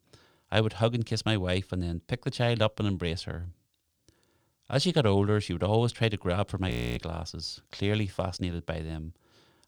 I would hug and kiss my wife, and then pick the child up and embrace her. As she got older, she would always try to grab for my glasses, clearly fascinated by them,